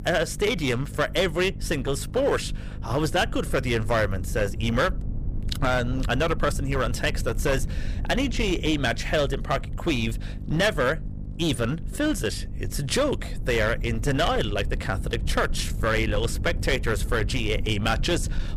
a stadium for every single sport. How is that good for the environment? says Emer. Um, another person here on text that says, an EGA match held in Parky Queeve never. Even fills it. It's a joke. They are in denial, like the Catholic Church. Very low spectators for GAA matches.